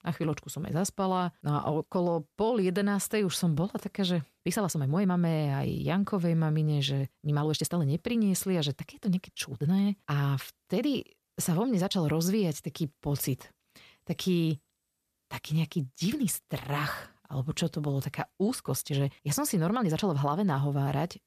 na chvíľočku som aj zaspala. No a okolo pol jedenástej už som bola taká, že písala som aj mojej mame, aj Jankovej mamine, že mi malú ešte stále nepriniesli a že také je to nejaké čudné. A vtedy sa vo mne začal rozvíjať taký pocit, taký, taký, nejaký divný strach, alebo čo to bolo, taká úzkosť, že ja som si normálne začala v hlave nahovárať,